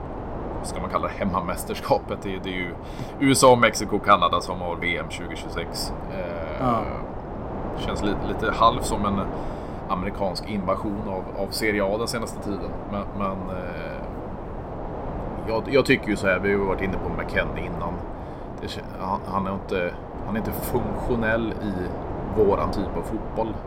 vad ska man kalla det, hemmamästerskapet. Det, det är ju USA, Mexiko, Kanada som har VM 2026. Eh, ja känns lite, lite halv som en amerikansk invasion av, av Serie A den senaste tiden. Men, men jag, jag tycker ju så här, vi har ju varit inne på McKennie innan. Det, han, är inte, han är inte funktionell i vår typ av fotboll.